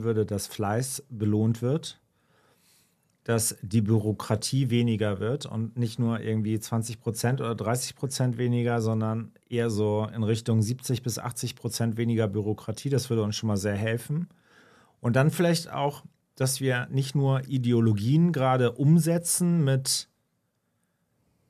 würde, dass Fleiß belohnt wird. Dass die Bürokratie weniger wird und nicht nur irgendwie 20 Prozent oder 30 Prozent weniger, sondern eher so in Richtung 70 bis 80 Prozent weniger Bürokratie, das würde uns schon mal sehr helfen. Und dann vielleicht auch, dass wir nicht nur Ideologien gerade umsetzen mit